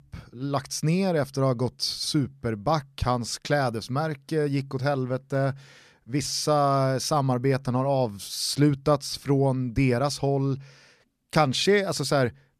lagts ner efter att ha gått superback, hans klädesmärke gick åt helvete, vissa samarbeten har avslutats från deras håll. Kanske, alltså så här,